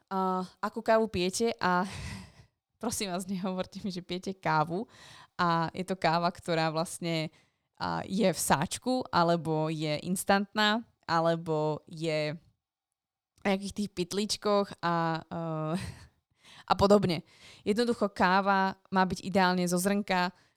uh, akú kávu pijete a prosím vás, nehovorte mi, že pijete kávu a je to káva, ktorá vlastne uh, je v sáčku alebo je instantná alebo je na nejakých tých pytličkoch a, uh, a podobne. Jednoducho káva má byť ideálne zo zrnka